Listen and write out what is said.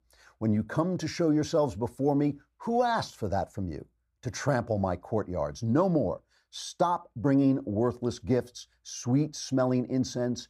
When you come to show yourselves before me, who asked for that from you? To trample my courtyards, no more. Stop bringing worthless gifts, sweet smelling incense.